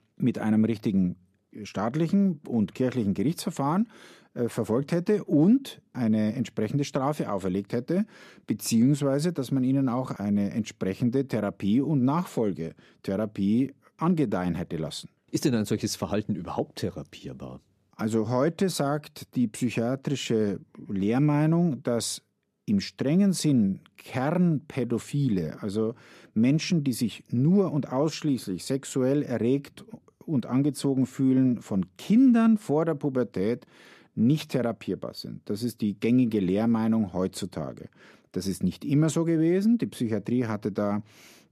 mit einem richtigen staatlichen und kirchlichen Gerichtsverfahren äh, verfolgt hätte und eine entsprechende Strafe auferlegt hätte, beziehungsweise dass man ihnen auch eine entsprechende Therapie und Nachfolgetherapie angedeihen hätte lassen. Ist denn ein solches Verhalten überhaupt therapierbar? Also heute sagt die psychiatrische Lehrmeinung, dass im strengen Sinn Kernpädophile, also Menschen, die sich nur und ausschließlich sexuell erregt, und angezogen fühlen von Kindern vor der Pubertät nicht therapierbar sind. Das ist die gängige Lehrmeinung heutzutage. Das ist nicht immer so gewesen. Die Psychiatrie hatte da